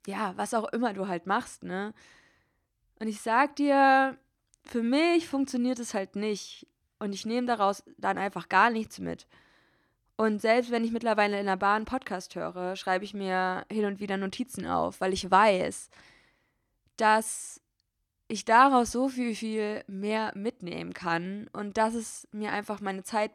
ja, was auch immer du halt machst, ne? Und ich sag dir, für mich funktioniert es halt nicht und ich nehme daraus dann einfach gar nichts mit. Und selbst wenn ich mittlerweile in der Bahn Podcast höre, schreibe ich mir hin und wieder Notizen auf, weil ich weiß, dass ich daraus so viel, viel mehr mitnehmen kann. Und das ist mir einfach meine Zeit